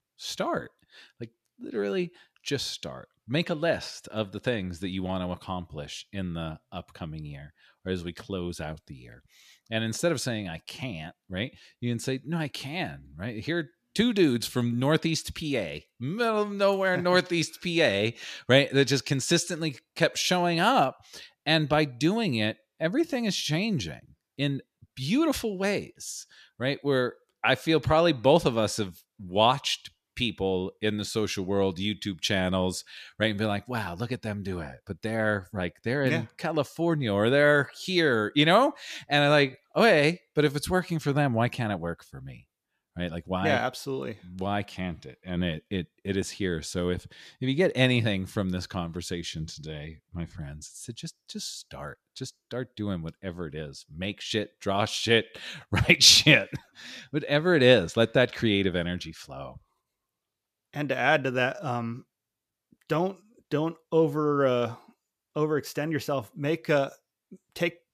start like literally just start make a list of the things that you want to accomplish in the upcoming year or as we close out the year and instead of saying I can't right you can say no I can right here Two dudes from Northeast PA, middle of nowhere, Northeast PA, right? That just consistently kept showing up. And by doing it, everything is changing in beautiful ways, right? Where I feel probably both of us have watched people in the social world, YouTube channels, right? And be like, wow, look at them do it. But they're like, they're in yeah. California or they're here, you know? And I'm like, okay, but if it's working for them, why can't it work for me? Right? like why yeah, absolutely why can't it and it, it it is here so if if you get anything from this conversation today my friends it's just just start just start doing whatever it is make shit draw shit write shit whatever it is let that creative energy flow and to add to that um, don't don't over uh overextend yourself make a uh, take